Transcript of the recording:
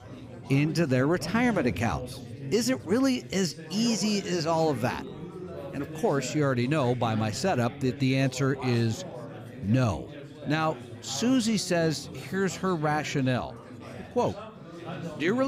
into their retirement accounts? Is it really as easy as all of that? And of course, you already know by my setup that the answer is no. Now, Susie says here's her rationale. Quote Do you